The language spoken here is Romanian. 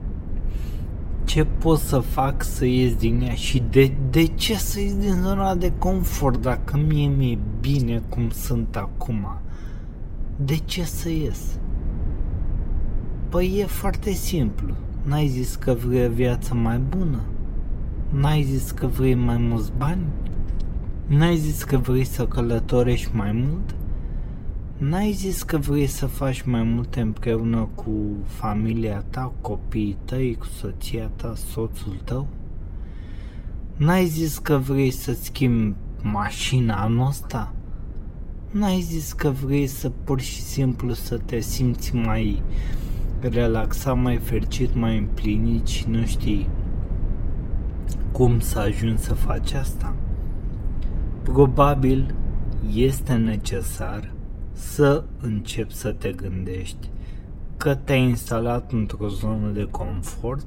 Ce pot să fac să ies din ea? Și de, de ce să ies din zona de confort dacă mie mi-e bine cum sunt acum? De ce să ies? Păi e foarte simplu. N-ai zis că vrei o viață mai bună? N-ai zis că vrei mai mulți bani? N-ai zis că vrei să călătorești mai mult? N-ai zis că vrei să faci mai multe împreună cu familia ta, copiii tăi, cu soția ta, soțul tău? N-ai zis că vrei să schimbi mașina asta? N-ai zis că vrei să pur și simplu să te simți mai relaxat, mai fericit, mai împlinit și nu știi cum să ajungi să faci asta? Probabil este necesar să începi să te gândești că te-ai instalat într-o zonă de